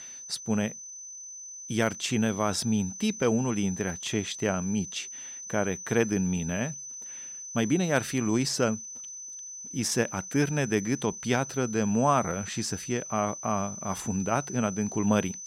Spune. Iar cine va-ți pe unul dintre aceștia mici care cred în mine, mai bine i-ar fi lui să îi se atârne de gât o piatră de moară și să fie a, a, afundat în adâncul mării.